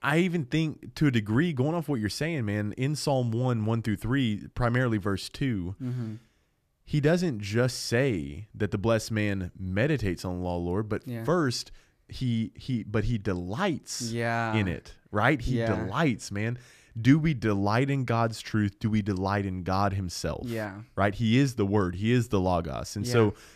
I even think to a degree, going off what you're saying, man, in Psalm 1, 1 through 3, primarily verse 2, Mm -hmm. he doesn't just say that the blessed man meditates on the law, Lord, but first he he but he delights in it. Right? He delights, man do we delight in god's truth do we delight in god himself yeah right he is the word he is the logos and yeah. so